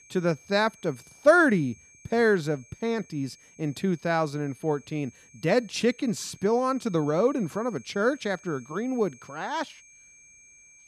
to the theft of 30. Pairs of panties in 2014. Dead chickens spill onto the road in front of a church after a Greenwood crash.